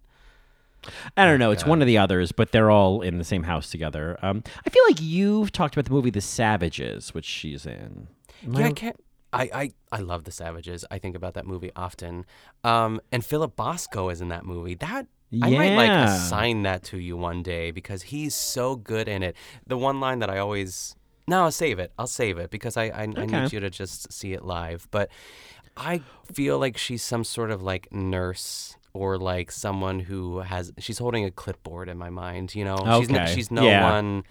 I don't oh, know, God. it's one of the others, but they're all in the same house together. Um, I feel like you've talked about the movie The Savages, which she's in, I yeah, know? I can't. I, I, I love The Savages. I think about that movie often. Um, and Philip Bosco is in that movie. That yeah. I might like assign that to you one day because he's so good in it. The one line that I always now I'll save it. I'll save it because I, I, okay. I need you to just see it live. But I feel like she's some sort of like nurse or like someone who has she's holding a clipboard in my mind, you know? She's okay. she's no, she's no yeah. one